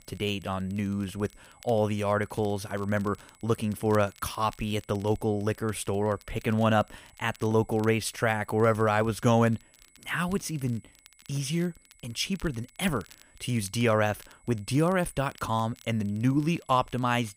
to date on news with all the articles. I remember looking for a copy at the local liquor store or picking one up at the local racetrack wherever I was going. Now it's even easier and cheaper than ever to use DRF with DRF.com and the newly optimized